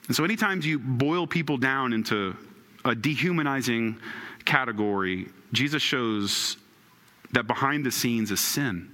And so anytime you boil people down into a dehumanizing category, Jesus shows that behind the scenes is sin.